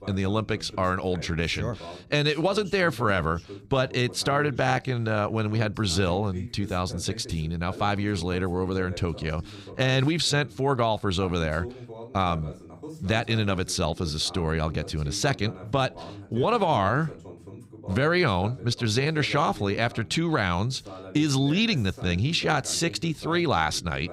and the Olympics are an old tradition sure. and it wasn't there forever, but it started back in uh, when we had Brazil in 2016 and now five years later, we're over there in Tokyo and we've sent four golfers over there. Um, that in and of itself is a story I'll get to in a second. but one of our, very own. Mr. Xander Shoffley, after two rounds, is leading the thing. He shot 63 last night.